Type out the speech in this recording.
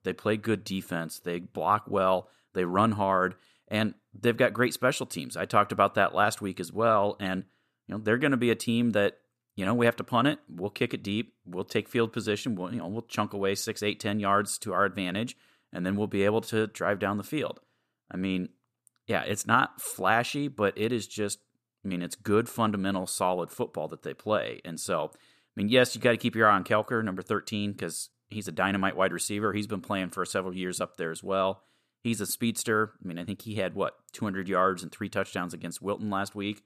they play good defense they block well they run hard and they've got great special teams i talked about that last week as well and you know they're going to be a team that you know we have to punt it we'll kick it deep we'll take field position we'll, you know we'll chunk away 6 eight, ten yards to our advantage and then we'll be able to drive down the field i mean yeah, it's not flashy, but it is just, I mean, it's good, fundamental, solid football that they play. And so, I mean, yes, you got to keep your eye on Kelker, number 13, because he's a dynamite wide receiver. He's been playing for several years up there as well. He's a speedster. I mean, I think he had, what, 200 yards and three touchdowns against Wilton last week.